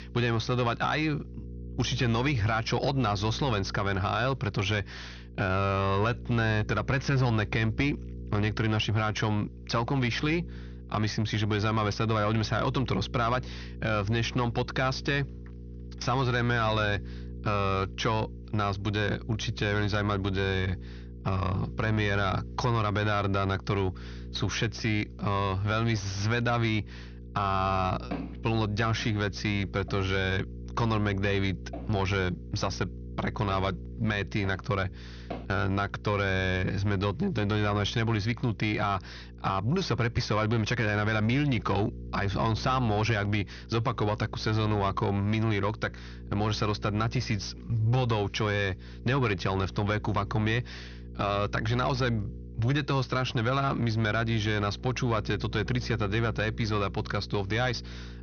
budeme sledovať aj určite nových hráčov od nás zo Slovenska v NHL, pretože letné, teda predsezónne kempy niektorým našim hráčom celkom vyšli a myslím si, že bude zaujímavé sledovať a budeme sa aj o tomto rozprávať v dnešnom podcaste. Samozrejme, ale čo nás bude určite veľmi zaujímať, bude premiéra Konora Bedarda, na ktorú sú všetci uh, veľmi zvedaví a plno ďalších vecí, pretože Conor McDavid môže zase prekonávať méty, na ktoré, uh, na ktoré sme do, do, do nedávna ešte neboli zvyknutí a, a budú sa prepisovať, budeme čakať aj na veľa milníkov, aj on sám môže, ak by zopakoval takú sezónu ako minulý rok, tak môže sa dostať na tisíc bodov, čo je neoberiteľné v tom veku, v akom je. Uh, takže naozaj bude toho strašne veľa, my sme radi, že nás počúvate. Toto je 39. epizóda podcastu Of The Ice